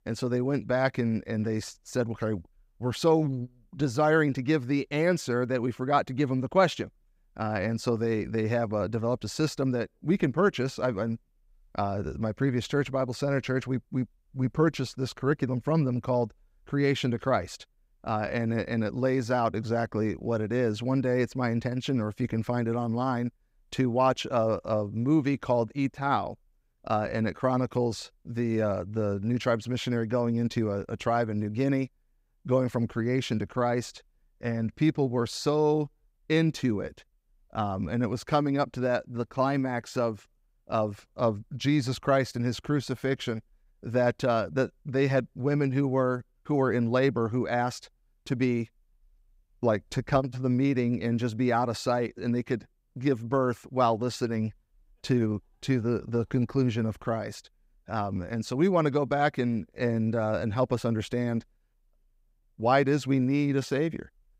and so they went back and, and they said okay, we're so desiring to give the answer that we forgot to give them the question uh, and so they, they have uh, developed a system that we can purchase I've been, uh, my previous church bible center church we, we, we purchased this curriculum from them called creation to christ uh, and, it, and it lays out exactly what it is one day it's my intention or if you can find it online to watch a, a movie called itau uh, and it chronicles the, uh, the new tribes missionary going into a, a tribe in new guinea going from creation to christ and people were so into it um, and it was coming up to that the climax of, of, of jesus christ and his crucifixion that, uh, that they had women who were, who were in labor who asked to be like to come to the meeting and just be out of sight and they could give birth while listening to, to the, the conclusion of christ um, and so we want to go back and, and, uh, and help us understand why it is we need a savior